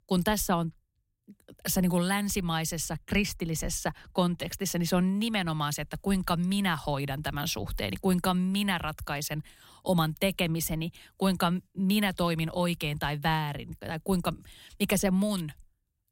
Kun tässä on tässä niin kuin länsimaisessa kristillisessä kontekstissa, niin se on nimenomaan se, että kuinka minä hoidan tämän suhteeni, kuinka minä ratkaisen oman tekemiseni, kuinka minä toimin oikein tai väärin, tai kuinka, mikä se mun